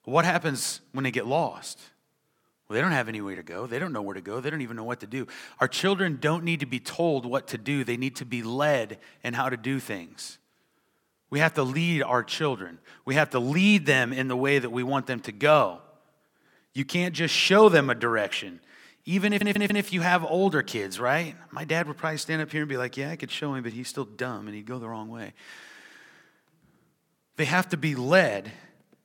What happens when they get lost? Well, they don't have any way to go. They don't know where to go. They don't even know what to do. Our children don't need to be told what to do. They need to be led in how to do things. We have to lead our children. We have to lead them in the way that we want them to go. You can't just show them a direction, even if you have older kids, right? My dad would probably stand up here and be like, "Yeah, I could show him, but he's still dumb," and he'd go the wrong way." They have to be led